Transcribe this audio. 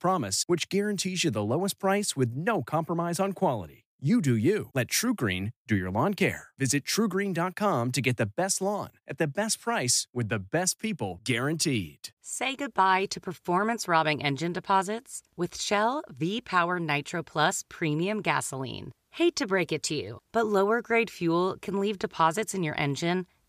promise, which guarantees you the lowest price with no compromise on quality. You do you. Let TrueGreen do your lawn care. Visit truegreen.com to get the best lawn at the best price with the best people guaranteed. Say goodbye to performance robbing engine deposits with Shell V Power Nitro Plus Premium Gasoline. Hate to break it to you, but lower grade fuel can leave deposits in your engine